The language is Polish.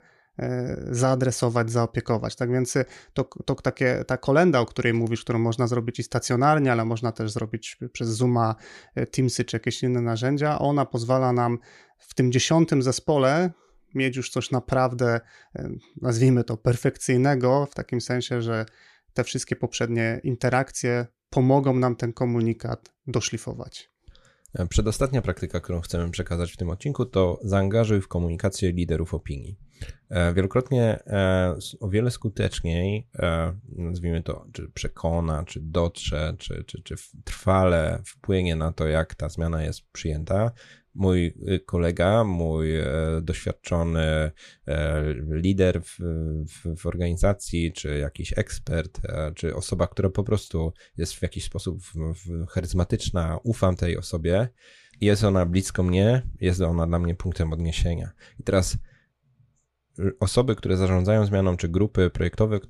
Zaadresować, zaopiekować. Tak więc to, to takie, ta kolenda, o której mówisz, którą można zrobić i stacjonarnie, ale można też zrobić przez Zoom'a, Teamsy czy jakieś inne narzędzia, ona pozwala nam w tym dziesiątym zespole mieć już coś naprawdę, nazwijmy to, perfekcyjnego, w takim sensie, że te wszystkie poprzednie interakcje pomogą nam ten komunikat doszlifować. Przedostatnia praktyka, którą chcemy przekazać w tym odcinku, to zaangażuj w komunikację liderów opinii. Wielokrotnie, o wiele skuteczniej, nazwijmy to, czy przekona, czy dotrze, czy, czy, czy w trwale wpłynie na to, jak ta zmiana jest przyjęta. Mój kolega, mój doświadczony lider w, w, w organizacji, czy jakiś ekspert, czy osoba, która po prostu jest w jakiś sposób w, w charyzmatyczna, ufam tej osobie, jest ona blisko mnie, jest ona dla mnie punktem odniesienia. I teraz, Osoby, które zarządzają zmianą, czy grupy projektowe,